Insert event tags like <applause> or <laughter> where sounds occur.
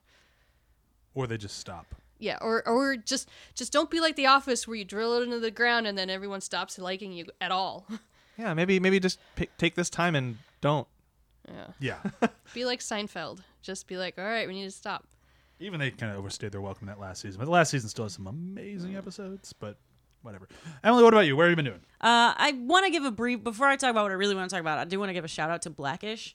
Or they just stop. Yeah. Or, or just just don't be like The Office where you drill it into the ground and then everyone stops liking you at all. Yeah. Maybe, maybe just pick, take this time and don't. Yeah. Yeah. <laughs> be like Seinfeld. Just be like, all right, we need to stop. Even they kind of overstayed their welcome that last season. But the last season still has some amazing episodes, but whatever. Emily, what about you? Where have you been doing? Uh, I want to give a brief, before I talk about what I really want to talk about, I do want to give a shout out to Blackish.